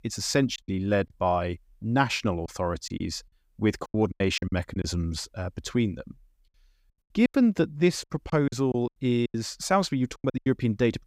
it's essentially led by national authorities with coordination mechanisms uh, between them. Given that this proposal is sounds to you're talking about the European Data